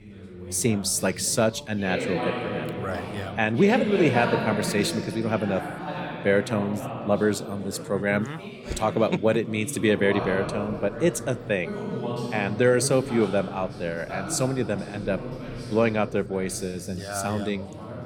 seems like such a natural fit for him right yeah and we haven't really had the conversation because we don't have enough baritones lovers on this program mm-hmm. to talk about what it means to be a verdi baritone but it's a thing and there are so few of them out there and so many of them end up blowing out their voices and yeah, sounding